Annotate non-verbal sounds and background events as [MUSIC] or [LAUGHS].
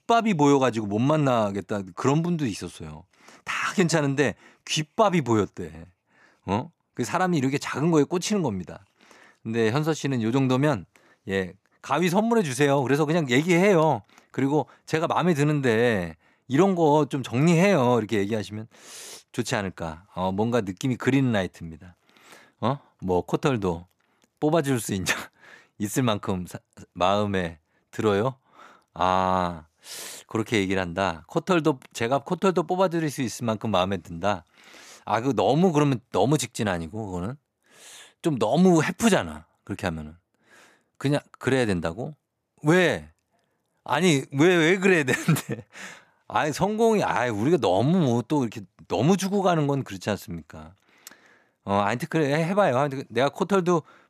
보여가지고 못 만나겠다. 그런 분도 있었어요. 다 괜찮은데 귓밥이 보였대. 어? 사람이 이렇게 작은 거에 꽂히는 겁니다. 근데 현서 씨는 이 정도면 예, 가위 선물해 주세요. 그래서 그냥 얘기해요. 그리고 제가 마음에 드는데 이런 거좀 정리해요. 이렇게 얘기하시면 좋지 않을까. 어, 뭔가 느낌이 그리는 나이트입니다 어? 뭐, 코털도. 뽑아줄 수있냐 있을 만큼 마음에 들어요. 아 그렇게 얘기를 한다. 코털도 제가 코털도 뽑아드릴 수 있을 만큼 마음에 든다. 아그 너무 그러면 너무 직진 아니고 그거는 좀 너무 해프잖아. 그렇게 하면은 그냥 그래야 된다고? 왜? 아니 왜왜 왜 그래야 되는데? [LAUGHS] 아니 성공이 아이 우리가 너무 뭐또 이렇게 너무 주고 가는 건 그렇지 않습니까? 어, 안티클 해봐요. 내가 코털도